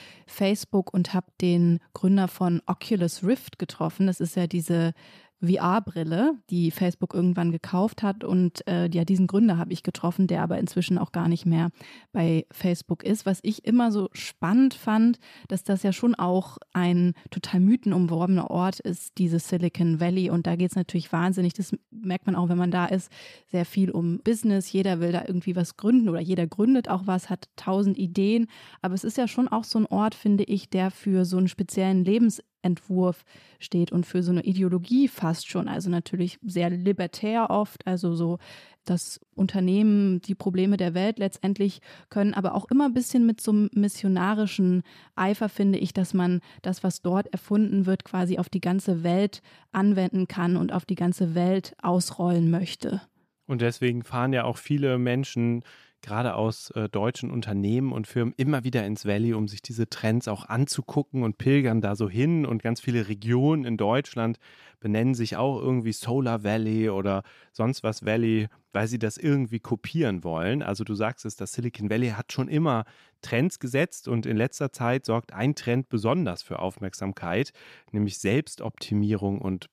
Facebook und habe den Gründer von Oculus Rift getroffen. Das ist ja diese... VR-Brille, die Facebook irgendwann gekauft hat. Und äh, ja, diesen Gründer habe ich getroffen, der aber inzwischen auch gar nicht mehr bei Facebook ist. Was ich immer so spannend fand, dass das ja schon auch ein total mythenumworbener Ort ist, dieses Silicon Valley. Und da geht es natürlich wahnsinnig. Das merkt man auch, wenn man da ist, sehr viel um Business. Jeder will da irgendwie was gründen oder jeder gründet auch was, hat tausend Ideen. Aber es ist ja schon auch so ein Ort, finde ich, der für so einen speziellen Lebens- Entwurf steht und für so eine Ideologie fast schon. Also natürlich sehr libertär oft, also so das Unternehmen, die Probleme der Welt letztendlich können, aber auch immer ein bisschen mit so einem missionarischen Eifer finde ich, dass man das, was dort erfunden wird, quasi auf die ganze Welt anwenden kann und auf die ganze Welt ausrollen möchte. Und deswegen fahren ja auch viele Menschen, Gerade aus deutschen Unternehmen und Firmen immer wieder ins Valley, um sich diese Trends auch anzugucken und pilgern da so hin. Und ganz viele Regionen in Deutschland benennen sich auch irgendwie Solar Valley oder sonst was Valley. Weil sie das irgendwie kopieren wollen. Also, du sagst es, das Silicon Valley hat schon immer Trends gesetzt und in letzter Zeit sorgt ein Trend besonders für Aufmerksamkeit, nämlich Selbstoptimierung und